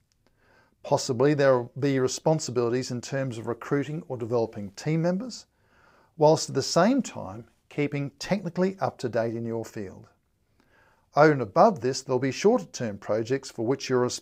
Possibly there will be responsibilities in terms of recruiting or developing team members, whilst at the same time keeping technically up to date in your field. Over and above this, there'll be shorter term projects for which you're